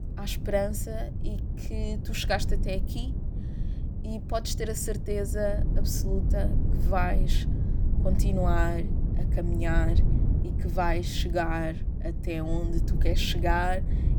a esperança e que tu chegaste até aqui e podes ter a certeza absoluta que vais continuar a caminhar e que vais chegar até onde tu queres chegar